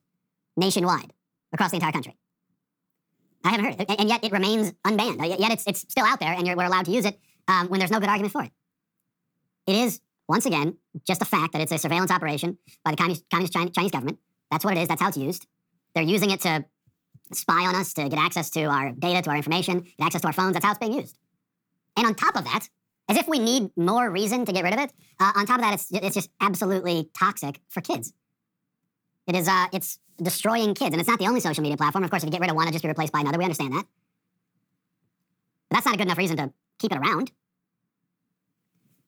nationwide, across the entire country. I haven't heard it, and yet it remains unbanned. Yet it's it's still out there, and we're allowed to use it when there's no good argument for it. It is once again just a fact that it's a surveillance operation by the communist Chinese government. That's what it is. That's how it's used. They're using it to spy on us, to get access to our data, to our information, get access to our phones. That's how it's being used. And on top of that, as if we need more reason to get rid of it, uh, on top of that, it's, it's just absolutely toxic for kids. It's uh, It's destroying kids. And it's not the only social media platform. Of course, if you get rid of one, it'll just be replaced by another. We understand that. But that's not a good enough reason to keep it around.